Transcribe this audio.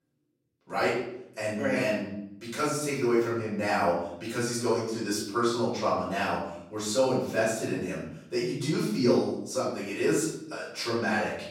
right? And right. and because it's taken away from him now, because he's going through this personal trauma now, we're so invested in him that you do feel something. It is uh, traumatic uh,